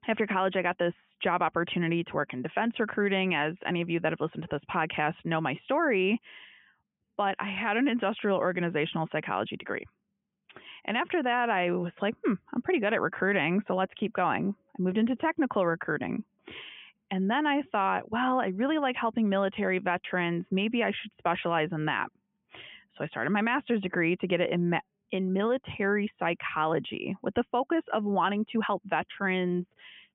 after college i got this job opportunity to work in defense recruiting as any of you that have listened to this podcast know my story but i had an industrial organizational psychology degree and after that i was like hmm, i'm pretty good at recruiting so let's keep going i moved into technical recruiting and then i thought well i really like helping military veterans maybe i should specialize in that so i started my master's degree to get it in, me- in military psychology with the focus of wanting to help veterans